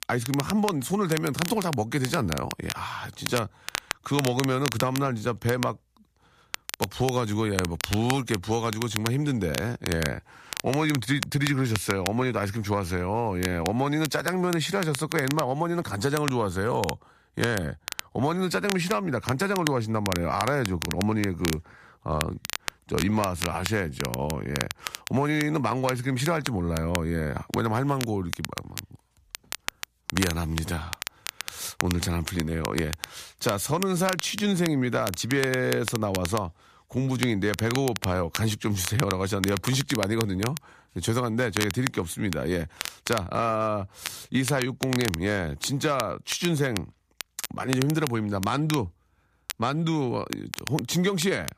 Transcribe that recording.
아이스크림을 한번 손을 대면 한 통을 다 먹게 되지 않나요? 예, 아, 진짜, 그거 먹으면은 그 다음날 진짜 배 막, 막 부어가지고, 예, 막 붉게 부어가지고 정말 힘든데, 예. 어머니 좀 드리, 드리지 그러셨어요. 어머니도 아이스크림 좋아하세요. 예. 어머니는 짜장면을 싫어하셨을 거예요. 옛날 어머니는 간짜장을 좋아하세요. 예. 어머니는 짜장면 싫어합니다. 간짜장을 좋아하신단 말이에요. 알아야죠. 그건. 어머니의 그 어머니의 그어저 입맛을 아셔야죠. 예. 어머니는 망고 아이스크림 싫어할지 몰라요. 예. 왜냐하면 할망고 이렇게 망고 미안합니다. 오늘 잘안 풀리네요. 예, 자서은살 취준생입니다. 집에서 나와서 공부 중인데 배고파요. 간식 좀 주세요라고 하셨는데 분식집 아니거든요. 죄송한데 저희가 드릴 게 없습니다. 예, 자 이사육공님 아, 예, 진짜 취준생. 많이 좀 힘들어 보입니다. 만두, 만두, 진경 씨